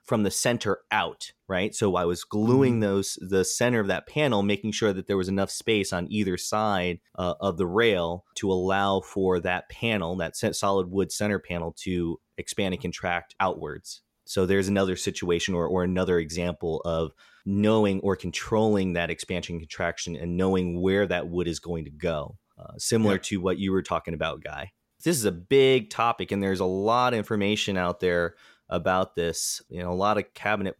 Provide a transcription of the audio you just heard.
from the center out, right? So I was gluing those, the center of that panel, making sure that there was enough space on either side uh, of the rail to allow for that panel, that solid wood center panel, to expand and contract outwards. So there's another situation or or another example of knowing or controlling that expansion contraction and knowing where that wood is going to go, uh, similar yeah. to what you were talking about, guy. This is a big topic and there's a lot of information out there about this, you know, a lot of cabinet